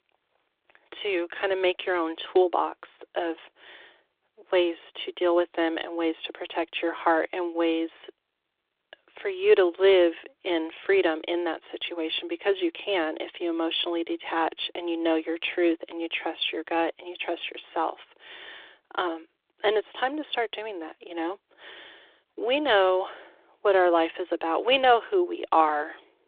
to kind of make your own toolbox of. Ways to deal with them and ways to protect your heart and ways for you to live in freedom in that situation because you can if you emotionally detach and you know your truth and you trust your gut and you trust yourself. Um, And it's time to start doing that, you know? We know what our life is about, we know who we are,